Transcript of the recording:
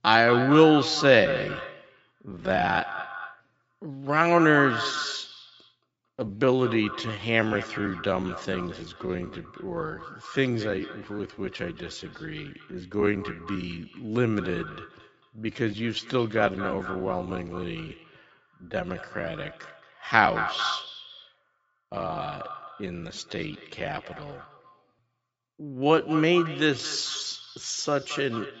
I will say that Rounders. Ability to hammer through dumb things is going to, or things I with which I disagree, is going to be limited because you've still got an overwhelmingly democratic house uh, in the state capital. What made this such an